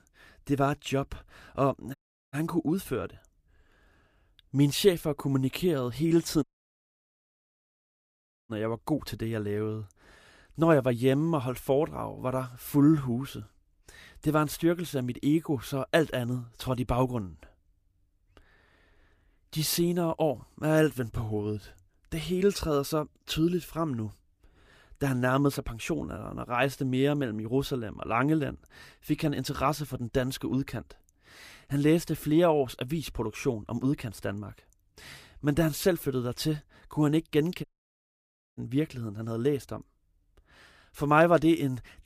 Det var et job, og han kunne udføre det. Min chef har kommunikeret hele tiden, at jeg var god til det, jeg lavede. Når jeg var hjemme og holdt foredrag, var der fulde huse. Det var en styrkelse af mit ego, så alt andet trådte i baggrunden. De senere år er alt vendt på hovedet. Det hele træder så tydeligt frem nu. Da han nærmede sig pensionalderen og rejste mere mellem Jerusalem og Langeland, fik han interesse for den danske udkant. Han læste flere års avisproduktion om udkants Danmark. Men da han selv flyttede der til, kunne han ikke genkende virkeligheden, han havde læst om. For mig var det en